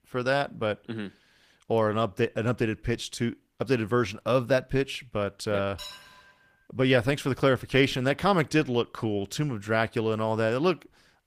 for that, but mm-hmm. or an update, an updated pitch to updated version of that pitch, but yeah. Uh, but yeah, thanks for the clarification. That comic did look cool, Tomb of Dracula and all that. Look,